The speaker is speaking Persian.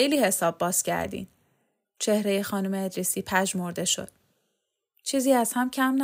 حساب باز کردین چهره خانم ادریسی پج مرده شد چیزی از هم کم